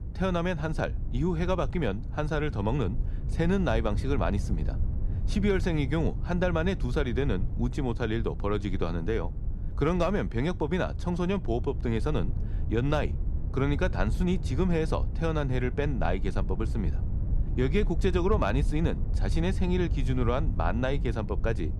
태어나면 한 살, 이후 해가 바뀌면 한 살을 더 먹는 새는 나이 방식을 많이 씁니다. 12월생의 경우 한달 만에 두 살이 되는 웃지 못할 일도 벌어지기도 하는데요. 그런가하면 병역법이나 청소년보호법 등에서는 연 나이 그러니까 단순히 지금 해에서 태어난 해를 뺀 나이 계산법을 씁니다. 여기에 국제적으로 많이 쓰이는 자신의 생일을 기준으로 한 만나이 계산법까지